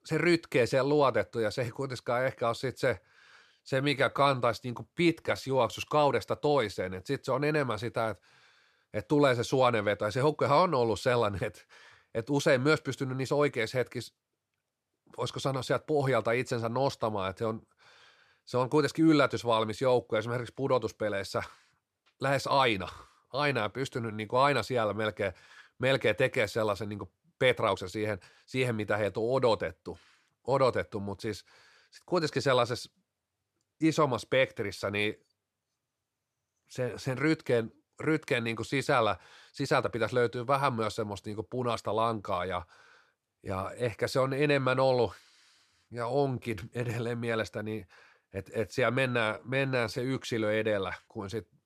se rytkee se luotettu ja se ei kuitenkaan ehkä ole sit se, se, mikä kantaisi niinku pitkässä kaudesta toiseen. Sitten se on enemmän sitä, että, et tulee se suonenveto. Ja se hukkehan on ollut sellainen, että, et usein myös pystynyt niissä oikeissa hetkissä, voisiko sanoa sieltä pohjalta itsensä nostamaan. Et se, on, se on kuitenkin yllätysvalmis joukko esimerkiksi pudotuspeleissä lähes aina. Aina ja pystynyt niinku aina siellä melkein, melkein tekemään sellaisen niinku petrauksen siihen, siihen, mitä he on odotettu odotettu, mutta siis sit kuitenkin sellaisessa isommassa spektrissä, niin sen, sen rytken niin sisältä pitäisi löytyä vähän myös semmoista niin kuin punaista lankaa ja, ja, ehkä se on enemmän ollut ja onkin edelleen mielestäni, niin että, et siellä mennään, mennään, se yksilö edellä, kuin